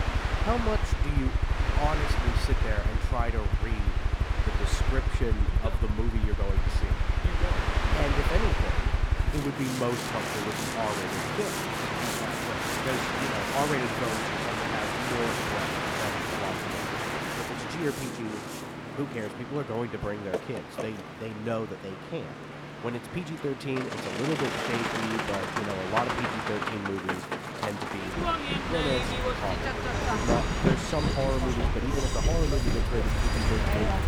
how much do you honestly sit there and try to read the description of the movie you're going to see you don't and i agree. and if anything it would be most helpful with R-rated films at that rate cuz you know R-rated films tend to have more breadth than a lot of the others if it's G or PG who cares people are going to bring their kids they they know that they can when it's PG-13 it's a little bit shaky but you know a lot of PG-13 movies tend to be like romance or comedy. There's not there's some horror movies, but even if a horror movie gets rated PG-13,